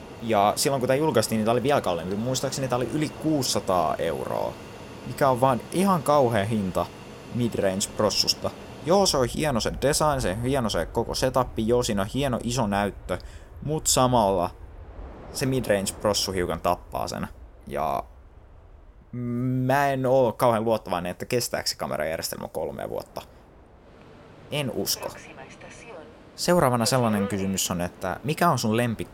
Ja silloin kun tämä julkaistiin, niin tämä oli vielä kalliimpi. muistaakseni tämä oli yli 600 euroa, mikä on vaan ihan kauhea hinta midrange prossusta. Joo, se on hieno se design, se on hieno se koko setup, joo, siinä on hieno iso näyttö, mutta samalla se midrange prossu hiukan tappaa sen. Ja mä en ole kauhean luottavainen, että kestääkö kamerajärjestelmä kolme vuotta. En usko. Seuraavana sellainen kysymys on, että mikä on sun